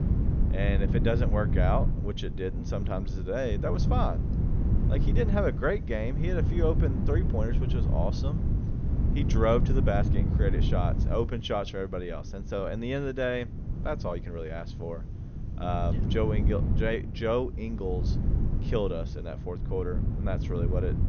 And if it doesn't work out, which it didn't, sometimes today that was fine. Like he didn't have a great game. He had a few open three pointers, which was awesome. He drove to the basket and created shots, open shots for everybody else. And so, in the end of the day, that's all you can really ask for. Um, yeah. Joe Engel, J, Joe Ingles killed us in that fourth quarter and that's really what it